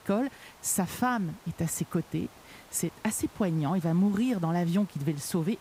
sa femme est à ses côtés, c'est assez poignant, il va mourir dans l'avion qui devait le sauver,